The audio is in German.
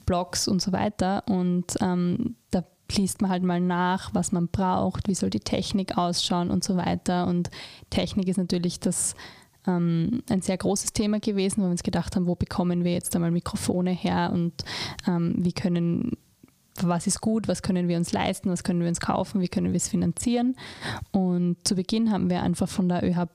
Blogs und so weiter. Und ähm, da liest man halt mal nach, was man braucht, wie soll die Technik ausschauen und so weiter. Und. Technik ist natürlich das, ähm, ein sehr großes Thema gewesen, weil wir uns gedacht haben, wo bekommen wir jetzt einmal Mikrofone her und ähm, wie können, was ist gut, was können wir uns leisten, was können wir uns kaufen, wie können wir es finanzieren. Und zu Beginn haben wir einfach von der ÖH